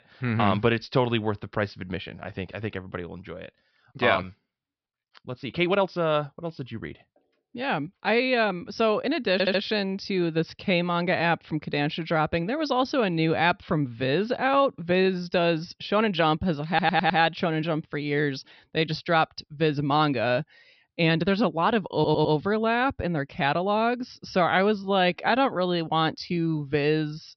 mm-hmm. um, but it's totally worth the price of admission. I think I think everybody will enjoy it yeah um, let's see kate what else uh what else did you read yeah i um so in addition to this k manga app from kadansha dropping there was also a new app from viz out viz does shonen jump has had shonen jump for years they just dropped viz manga and there's a lot of overlap in their catalogs so i was like i don't really want to viz